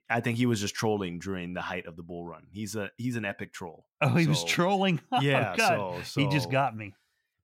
I think he was just trolling during the height of the bull run. He's a he's an epic troll. Oh, so, he was trolling. Oh, yeah, God. So, so. he just got me.